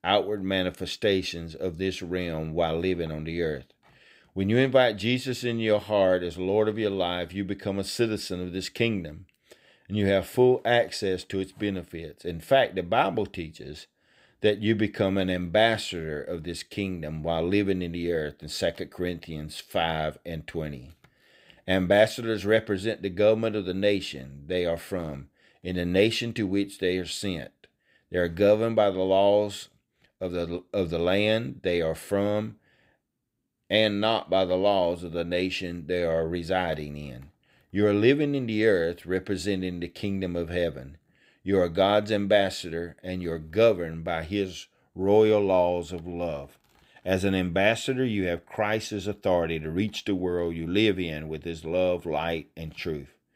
outward manifestations of this realm while living on the earth. when you invite jesus into your heart as lord of your life you become a citizen of this kingdom and you have full access to its benefits in fact the bible teaches that you become an ambassador of this kingdom while living in the earth in second corinthians five and twenty. Ambassadors represent the government of the nation they are from, in the nation to which they are sent. They are governed by the laws of the, of the land they are from, and not by the laws of the nation they are residing in. You are living in the earth, representing the kingdom of heaven. You are God's ambassador, and you are governed by his royal laws of love. As an ambassador, you have Christ's authority to reach the world you live in with his love, light, and truth.